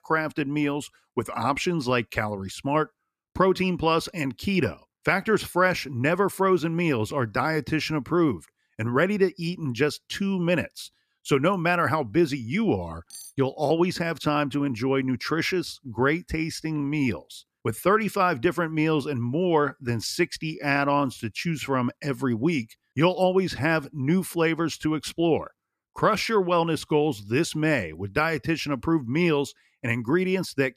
crafted meals with options like Calorie Smart, Protein Plus, and Keto. Factors Fresh, never frozen meals are dietitian approved and ready to eat in just two minutes. So, no matter how busy you are, you'll always have time to enjoy nutritious, great tasting meals. With 35 different meals and more than 60 add ons to choose from every week, you'll always have new flavors to explore. Crush your wellness goals this May with dietitian approved meals and ingredients that